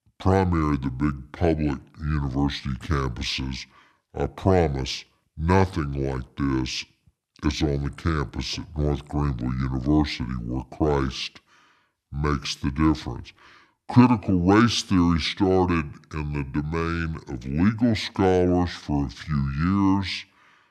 primary, the big public university campuses. I promise, nothing like this is on the campus at North Greenville University, where Christ makes the difference. Critical race theory started in the domain of legal scholars for a few years,